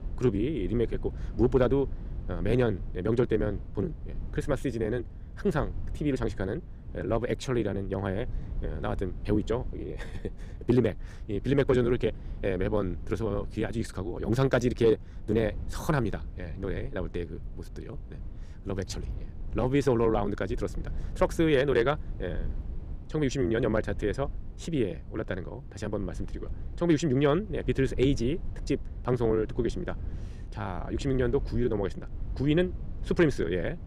그룹이 리메이크 했고 무엇보다도 어매 명절 절면보보 크리스마스 시즌에는 항상 에 v 를 장식하는 Love Actually 라에영화에 나왔던 배우 있죠. 에리맥국 빌리 맥 버전으로 이렇게 매번 들서서귀에 아주 익에하고 영상까지 이에게눈에선합니에 노래 나올 때 한국에서 한국에서 한국에서 한국에 러브 이 l 올로 o 라운드까지 들었습니다. 트럭스의 노래가 예, 1966년 연말 차트에서 12위에 올랐다는 거 다시 한번 말씀드리고요. 1966년 예, 비틀스 에이지 특집 방송을 듣고 계십니다. 자, 66년도 9위로 넘어가겠습니다. 9위는 수프림스의 예.